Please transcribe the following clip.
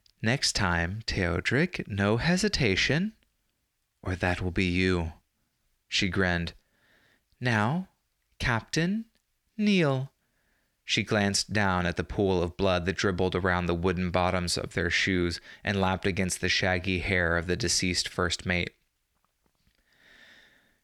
Next time, Theodric, no hesitation, or that will be you. She grinned. Now, Captain, kneel. She glanced down at the pool of blood that dribbled around the wooden bottoms of their shoes and lapped against the shaggy hair of the deceased first mate.